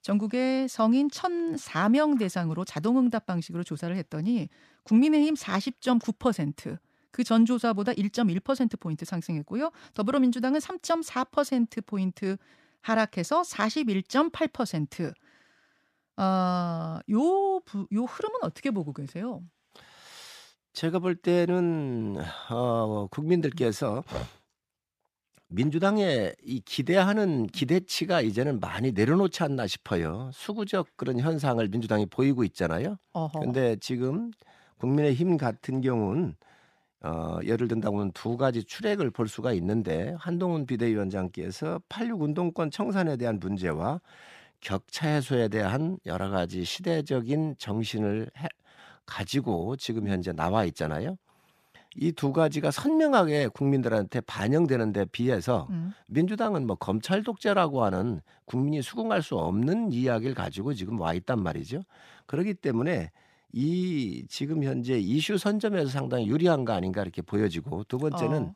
전국의 성인 1,004명 대상으로 자동응답 방식으로 조사를 했더니 국민의힘 40.9%그전 조사보다 1.1% 포인트 상승했고요 더불어민주당은 3.4% 포인트 하락해서 41.8%이 어, 요, 요 흐름은 어떻게 보고 계세요? 제가 볼 때는 어, 국민들께서 민주당의 이 기대하는 기대치가 이제는 많이 내려놓지 않나 싶어요. 수구적 그런 현상을 민주당이 보이고 있잖아요. 어허. 근데 지금 국민의힘 같은 경우는 어, 예를 든다고는 두 가지 출애을볼 수가 있는데 한동훈 비대위원장께서 8.6 운동권 청산에 대한 문제와 격차 해소에 대한 여러 가지 시대적인 정신을 해, 가지고 지금 현재 나와 있잖아요. 이두 가지가 선명하게 국민들한테 반영되는데 비해서 음. 민주당은 뭐 검찰 독재라고 하는 국민이 수긍할 수 없는 이야기를 가지고 지금 와 있단 말이죠. 그러기 때문에 이 지금 현재 이슈 선점에서 상당히 유리한 거 아닌가 이렇게 보여지고 두 번째는